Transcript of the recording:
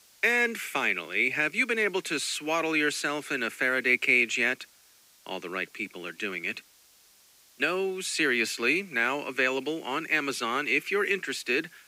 And finally, have you been able to swaddle yourself in a Faraday cage yet? All the right people are doing it. No, seriously, now available on Amazon if you're interested.